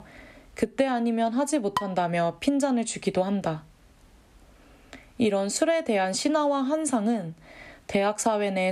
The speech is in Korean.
그때 아니면 하지 못한다며 핀잔을 주기도 한다. 이런 술에 대한 신화와 한상은 대학 사회 내에